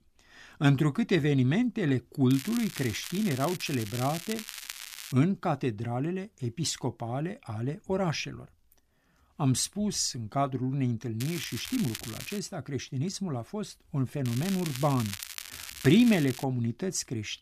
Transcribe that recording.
Întrucât evenimentele cultului creștin erau celebrate în catedralele episcopale ale orașelor. Am spus în cadrul unei întâlniri și știm lucrul acesta, creștinismul a fost un fenomen urban. Primele comunități